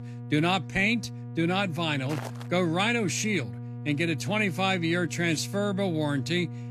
Do not paint, do not vinyl. Go Rhino Shield and get a twenty five year transferable warranty.